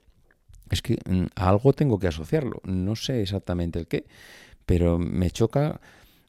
Es que a algo tengo que asociarlo, no sé exactamente el qué. Pero me choca.